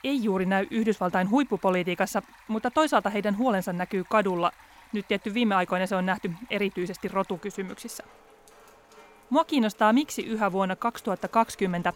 ei juuri näy Yhdysvaltain huippupolitiikassa, mutta toisaalta heidän huolensa näkyy kadulla. Nyt tietty viime aikoina se on nähty erityisesti rotukysymyksissä. Mua kiinnostaa, miksi yhä vuonna 2020